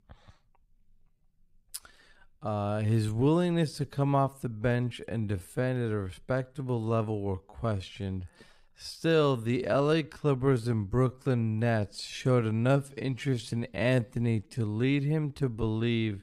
Uh, his willingness to come off the bench and defend at a respectable level were questioned. Still, the LA Clippers and Brooklyn Nets showed enough interest in Anthony to lead him to believe